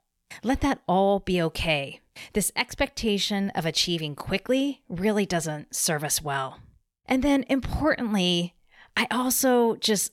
Let that all be okay. This expectation of achieving quickly really doesn't serve us well. And then, importantly, I also just